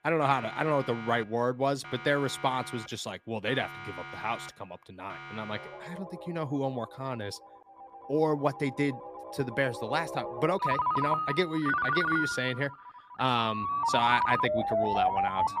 I don't know how to I don't know what the right word was, but their response was just like, "Well, they'd have to give up the house to come up tonight." And I'm like, "I don't think you know who Omar Khan is or what they did" To the Bears the last time, but okay, you know I get what you I get what you're saying here, Um, so I I think we could rule that one out,